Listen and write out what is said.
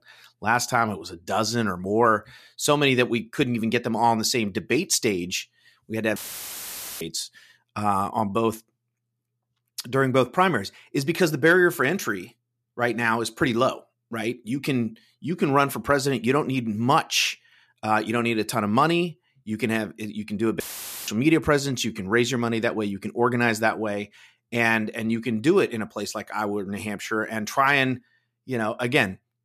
last time it was a dozen or more so many that we couldn't even get them all on the same debate stage we had to have debates uh, on both during both primaries is because the barrier for entry right now is pretty low right you can you can run for president you don't need much. Uh, you don't need a ton of money. You can have, you can do it based social media presence. You can raise your money that way. You can organize that way, and and you can do it in a place like Iowa or New Hampshire and try and you know again